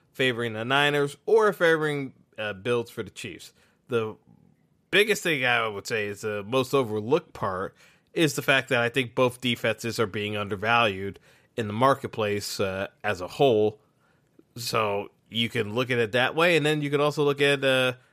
favoring the Niners or favoring uh, builds for the Chiefs. The Biggest thing I would say is the most overlooked part is the fact that I think both defenses are being undervalued in the marketplace uh, as a whole. So you can look at it that way. And then you can also look at uh,